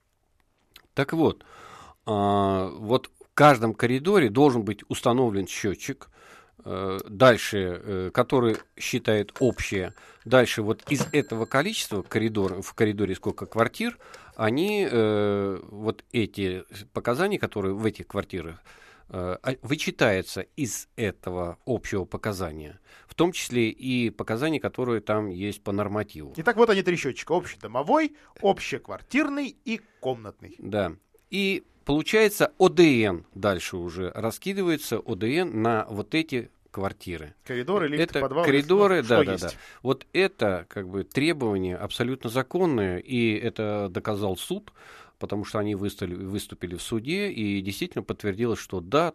Так вот, вот в каждом коридоре должен быть установлен счетчик, дальше, который считает общее, дальше вот из этого количества коридор, в коридоре сколько квартир, они э, вот эти показания, которые в этих квартирах, э, вычитаются из этого общего показания, в том числе и показания, которые там есть по нормативу. Итак, вот они три счетчика. общедомовой, общеквартирный и комнатный. Да. И Получается, ОДН дальше уже раскидывается, ОДН на вот эти квартиры. Коридоры, лифты, это лифт, подвал, Коридоры, если... да, Что да, есть? да. Вот это, как бы требование абсолютно законное, и это доказал суд потому что они выступили в суде и действительно подтвердилось, что да,